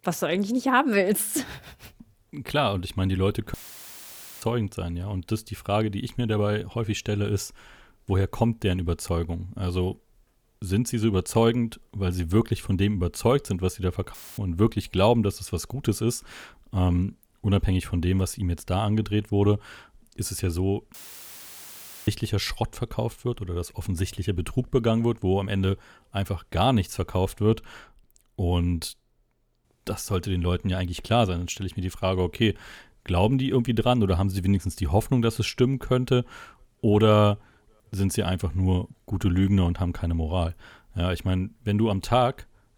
was du eigentlich nicht haben willst. Klar, und ich meine, die Leute können überzeugend sein, ja. Und das ist die Frage, die ich mir dabei häufig stelle, ist, woher kommt deren Überzeugung? Also sind sie so überzeugend, weil sie wirklich von dem überzeugt sind, was sie da verkaufen und wirklich glauben, dass es was Gutes ist, ähm, unabhängig von dem, was ihm jetzt da angedreht wurde, ist es ja so, offensichtlicher Schrott verkauft wird oder dass offensichtlicher Betrug begangen wird, wo am Ende einfach gar nichts verkauft wird. Und das sollte den Leuten ja eigentlich klar sein. Dann stelle ich mir die Frage, okay, glauben die irgendwie dran oder haben sie wenigstens die Hoffnung, dass es stimmen könnte oder sind sie einfach nur gute Lügner und haben keine Moral? Ja, ich meine, wenn du am Tag,